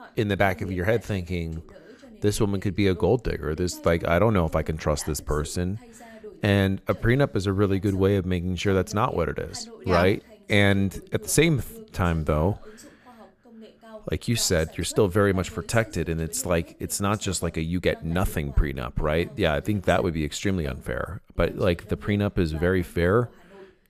in the back of your head thinking this woman could be a gold digger. This, like, I don't know if I can trust this person. And a prenup is a really good way of making sure that's not what it is. Yeah. Right. And at the same time, though, like you said, you're still very much protected. And it's like, it's not just like a you get nothing prenup, right? Yeah. I think that would be extremely unfair. But like, the prenup is very fair.